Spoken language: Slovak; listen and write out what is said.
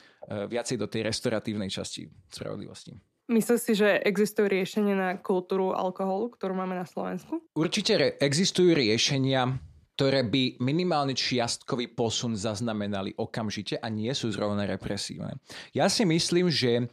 e, viacej do tej restoratívnej časti spravodlivosti. Myslím si, že existujú riešenia na kultúru alkoholu, ktorú máme na Slovensku? Určite re- existujú riešenia ktoré by minimálne čiastkový posun zaznamenali okamžite a nie sú zrovna represívne. Ja si myslím, že